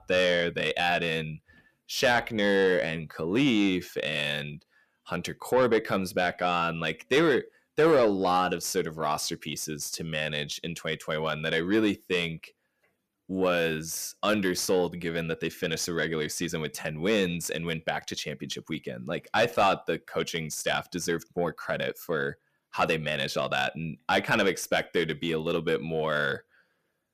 there. They add in shakner and khalif and hunter corbett comes back on like they were there were a lot of sort of roster pieces to manage in 2021 that i really think was undersold given that they finished a regular season with 10 wins and went back to championship weekend like i thought the coaching staff deserved more credit for how they managed all that and i kind of expect there to be a little bit more